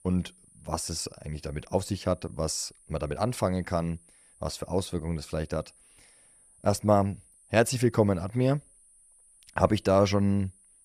und was es eigentlich damit auf sich hat, was man damit anfangen kann. Was für Auswirkungen das vielleicht hat. Erstmal herzlich willkommen, Admir. Habe ich da schon,